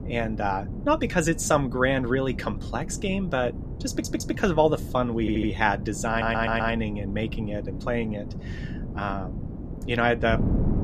And uh not because it's some grand, really complex game, but just because of all the fun we had designing and making it and playing it. Um, you know, I had the